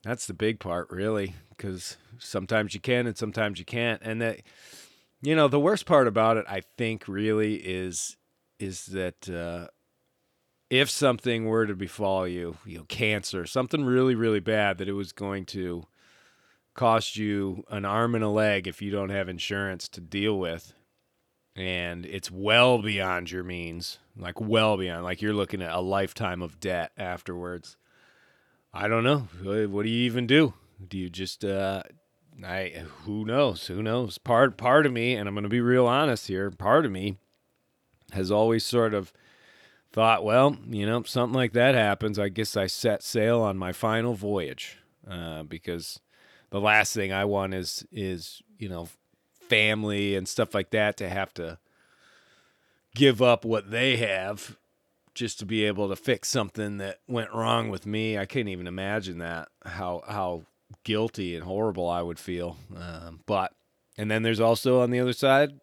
That's the big part, really, because sometimes you can and sometimes you can't, and that you know the worst part about it i think really is is that uh, if something were to befall you you know cancer something really really bad that it was going to cost you an arm and a leg if you don't have insurance to deal with and it's well beyond your means like well beyond like you're looking at a lifetime of debt afterwards i don't know what do you even do do you just uh i who knows who knows part part of me and i'm going to be real honest here part of me has always sort of thought well you know if something like that happens i guess i set sail on my final voyage uh, because the last thing i want is is you know family and stuff like that to have to give up what they have just to be able to fix something that went wrong with me i can't even imagine that how how Guilty and horrible, I would feel. Um, but, and then there's also on the other side,